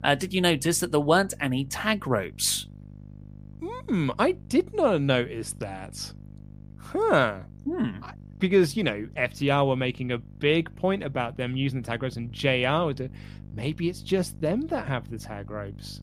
uh, did you notice that there weren't any tag ropes? Mm, I did not notice that. Huh. Hmm. I, because, you know, FTR were making a big point about them using the tag ropes, and JR would, maybe it's just them that have the tag ropes.